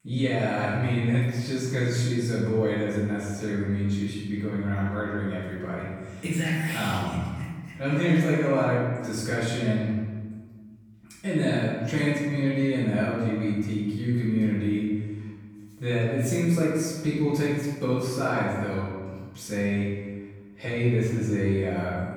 Yeah, I mean it's just because she's a boy doesn't necessarily mean she should be going around murdering everybody. Exactly. Um, and there's like a lot of discussion in the trans community and the LGBTQ community that it seems like people take both sides they'll say hey this is a uh,